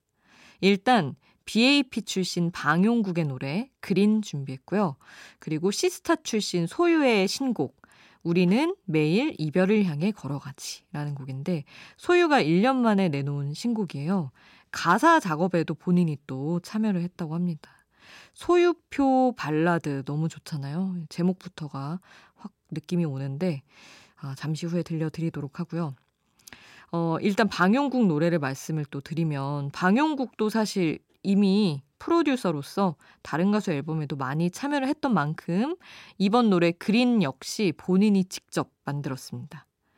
일단, BAP 출신 방용국의 노래, 그린 준비했고요. 그리고 시스타 출신 소유의 신곡, 우리는 매일 이별을 향해 걸어가지라는 곡인데, 소유가 1년 만에 내놓은 신곡이에요. 가사 작업에도 본인이 또 참여를 했다고 합니다. 소유표 발라드 너무 좋잖아요. 제목부터가 확 느낌이 오는데, 잠시 후에 들려드리도록 하고요. 어, 일단 방영국 노래를 말씀을 또 드리면, 방영국도 사실 이미 프로듀서로서 다른 가수 앨범에도 많이 참여를 했던 만큼, 이번 노래 그린 역시 본인이 직접 만들었습니다.